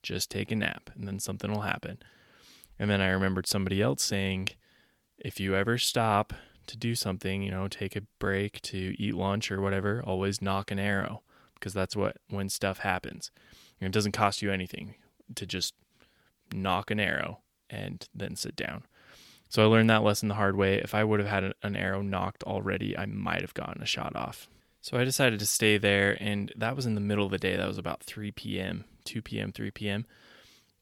just take a nap, and then something will happen." And then I remembered somebody else saying, "If you ever stop to do something, you know, take a break, to eat lunch or whatever, always knock an arrow, because that's what when stuff happens. And it doesn't cost you anything to just knock an arrow and then sit down. So, I learned that lesson the hard way. If I would have had an arrow knocked already, I might have gotten a shot off. So, I decided to stay there, and that was in the middle of the day. That was about 3 p.m., 2 p.m., 3 p.m.